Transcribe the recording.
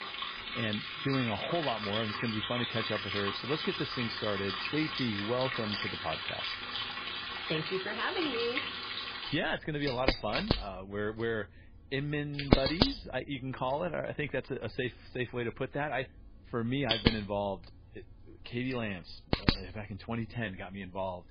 and doing a whole lot more. And it's going to be fun to catch up with her. So let's get this thing started. Stacy, welcome to the podcast. Thank you for having me. Yeah, it's going to be a lot of fun. Uh, we're. we're Inman buddies, I, you can call it. I think that's a, a safe, safe way to put that. I, for me, I've been involved. It, Katie Lance uh, back in 2010 got me